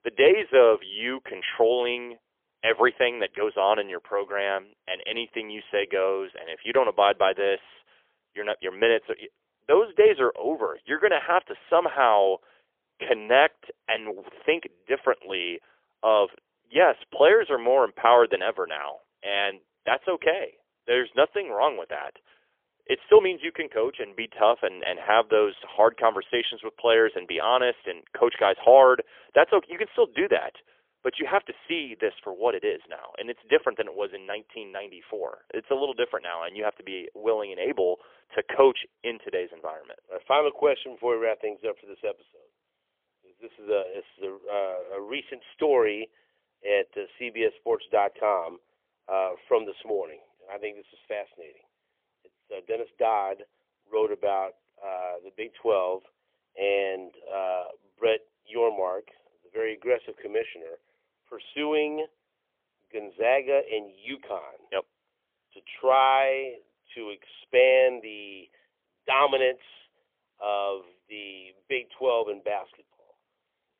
the days of you controlling. Everything that goes on in your program and anything you say goes, and if you don't abide by this, you're not your minutes are, those days are over. You're gonna have to somehow connect and think differently of, yes, players are more empowered than ever now. and that's okay. There's nothing wrong with that. It still means you can coach and be tough and, and have those hard conversations with players and be honest and coach guys hard. That's okay. you can still do that. But you have to see this for what it is now. And it's different than it was in 1994. It's a little different now. And you have to be willing and able to coach in today's environment. Our final question before we wrap things up for this episode this is a, this is a, uh, a recent story at uh, CBSports.com uh, from this morning. And I think this is fascinating. It's, uh, Dennis Dodd wrote about uh, the Big 12, and uh, Brett Yormark, the very aggressive commissioner, pursuing Gonzaga and Yukon yep. to try to expand the dominance of the Big 12 in basketball.